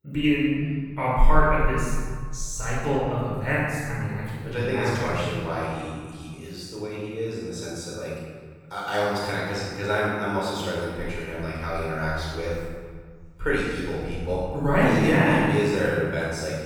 being a part of this. Cycle of events. I mean, I can't. but I think that's partially why he he is the way he is, in the sense that, like, I, I almost kind of because because I'm I'm also struggling to picture him like how he interacts with pretty evil people, right? Yeah, he, he is there at events, like